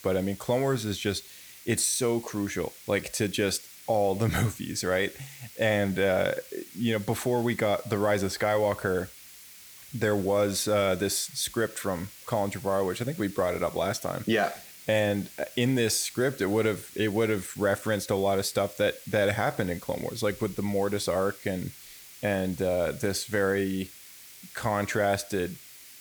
but i mean clone wars is just it's so crucial like to just all the movies right and uh you know before we got the rise of skywalker there was uh this script from colin Trevorrow, which i think we brought it up last time yeah and in this script it would have it would have referenced a lot of stuff that that happened in clone wars like with the mortis arc and and uh this very contrasted